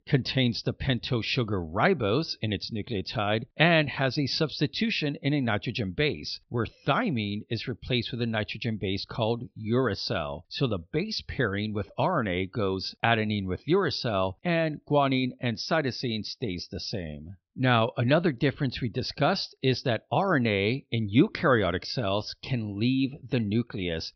contains the pentose sugar ribose in its nucleotide, and has a substitution in a nitrogen base, where thymine is replaced with a nitrogen base called uracil. So the base pairing with RNA goes adenine with uracil and guanine and cytosine stays the same now another difference we discussed is that rna in eukaryotic cells can leave the nucleus